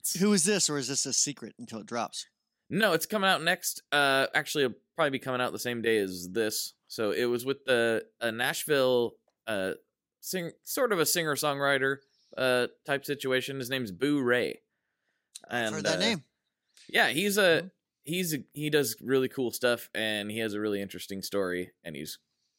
Who is this, or is this a secret until it drops? No, it's coming out next. Uh, actually, it'll probably be coming out the same day as this. So it was with the a Nashville, uh, sing, sort of a singer songwriter, uh, type situation. His name's Boo Ray. And, I've heard that uh, name. Yeah, he's a. Mm-hmm. He's a, he does really cool stuff, and he has a really interesting story. And he's